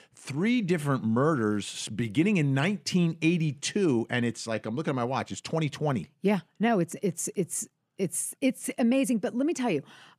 three different murders beginning in nineteen eighty two and it's like I'm looking at my watch. It's 2020. Yeah. No, it's it's it's it's it's amazing, but let me tell you,